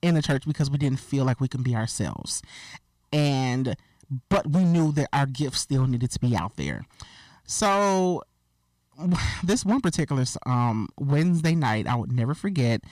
in the church because we didn't feel like we can be ourselves. And but we knew that our gifts still needed to be out there. So, this one particular um Wednesday night, I would never forget